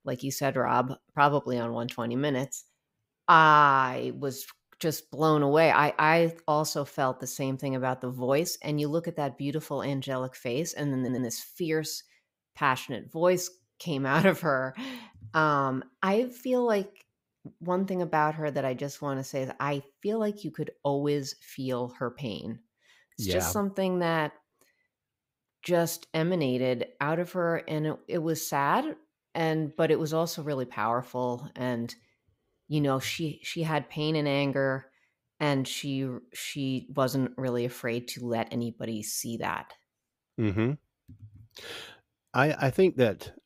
like you said, Rob, probably on one twenty minutes, I was just blown away I, I also felt the same thing about the voice and you look at that beautiful angelic face and then this fierce passionate voice came out of her um, i feel like one thing about her that i just want to say is i feel like you could always feel her pain it's yeah. just something that just emanated out of her and it, it was sad and but it was also really powerful and you know she she had pain and anger and she she wasn't really afraid to let anybody see that. Mm-hmm. I I think that